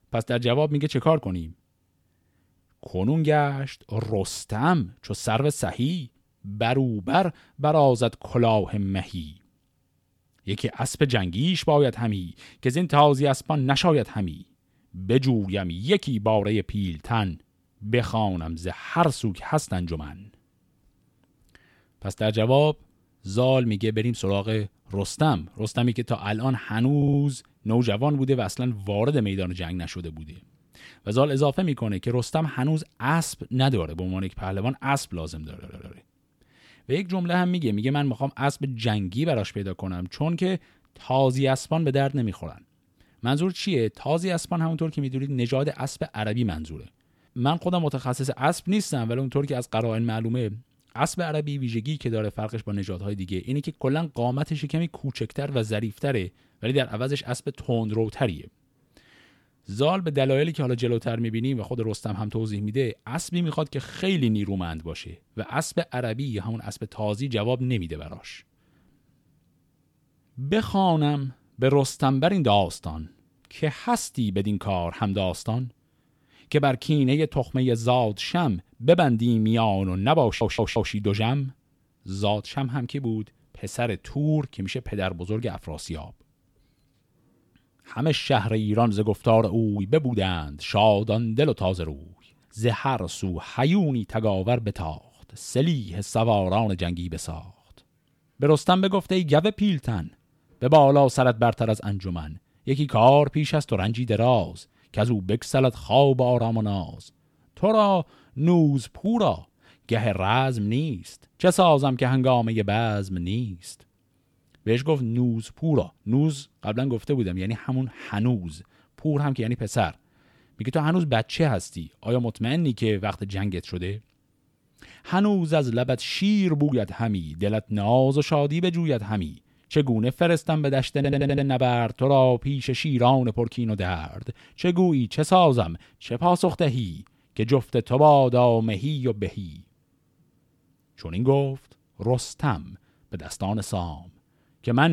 پس در جواب میگه چه کار کنیم کنون گشت رستم چو سر و سهی بروبر برازد کلاه مهی یکی اسب جنگیش باید همی که زین تازی اسبان نشاید همی بجوریم یکی باره پیلتن بخوانم زه هر سوک هست انجمن پس در جواب زال میگه بریم سراغ رستم رستمی که تا الان هنوز نوجوان بوده و اصلا وارد میدان جنگ نشده بوده و از حال اضافه میکنه که رستم هنوز اسب نداره به عنوان یک پهلوان اسب لازم داره و یک جمله هم میگه میگه من میخوام اسب جنگی براش پیدا کنم چون که تازی اسبان به درد نمیخورن منظور چیه تازی اسبان همونطور که میدونید نژاد اسب عربی منظوره من خودم متخصص اسب نیستم ولی اونطور که از قرائن معلومه اسب عربی ویژگی که داره فرقش با نژادهای دیگه اینه که کلا قامتش کمی کوچکتر و ظریفتره ولی در عوضش اسب تندروتریه زال به دلایلی که حالا جلوتر میبینیم و خود رستم هم توضیح میده اسبی میخواد که خیلی نیرومند باشه و اسب عربی یا همون اسب تازی جواب نمیده براش بخوانم به رستم بر این داستان که هستی بدین کار هم داستان که بر کینه ی تخمه ی زادشم ببندی میان و نباشی دوژم زادشم هم که بود پسر تور که میشه پدر بزرگ افراسیاب همه شهر ایران ز گفتار اوی ببودند شادان دل و تازه روی ز هر سو حیونی تگاور بتاخت سلیح سواران جنگی بساخت به رستم بگفت ای گو پیلتن به بالا سرت برتر از انجمن یکی کار پیش از تو رنجی دراز که از او بکسلت خواب آرام و ناز تو را نوز پورا گه رزم نیست چه سازم که هنگامه بزم نیست بهش گفت نوز پورا نوز قبلا گفته بودم یعنی همون هنوز پور هم که یعنی پسر میگه تو هنوز بچه هستی آیا مطمئنی که وقت جنگت شده هنوز از لبت شیر بوید همی دلت ناز و شادی به جویت همی چگونه فرستم به دشت نبرد تو را پیش شیران پرکین و درد چگویی چه, چه سازم چه پاسختهی که جفت تو با مهی و بهی چون این گفت رستم به دستان سام که من